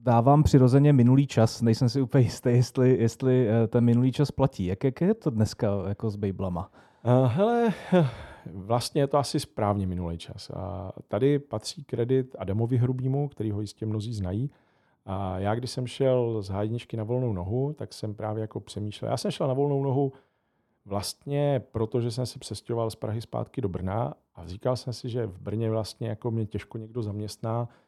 dávám přirozeně minulý čas. Nejsem si úplně jistý, jestli, jestli ten minulý čas platí. Jak, jak, je to dneska jako s Babelama? Uh, hele, vlastně je to asi správně minulý čas. A tady patří kredit Adamovi Hrubýmu, který ho jistě mnozí znají. A já, když jsem šel z hádničky na volnou nohu, tak jsem právě jako přemýšlel. Já jsem šel na volnou nohu vlastně proto, že jsem se přestěhoval z Prahy zpátky do Brna a říkal jsem si, že v Brně vlastně jako mě těžko někdo zaměstná